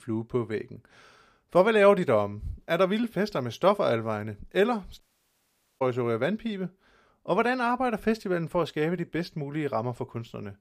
flue på væggen. For hvad laver de der om? Er der vilde fester med stoffer alvejene, Eller slænger fatbøjs over vandpibe? Og hvordan arbejder festivalen for at skabe de bedst mulige rammer for kunstnerne?